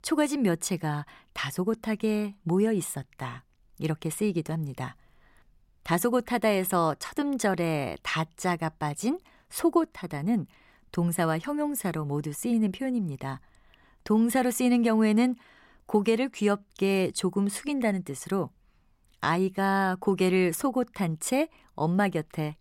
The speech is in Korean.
초가집 몇 채가 다소곳하게 모여 있었다 이렇게 쓰이기도 합니다. 다소곳하다에서 첫 음절에 다자가 빠진 소곳하다는 동사와 형용사로 모두 쓰이는 표현입니다. 동사로 쓰이는 경우에는 고개를 귀엽게 조금 숙인다는 뜻으로 아이가 고개를 소곳한 채 엄마 곁에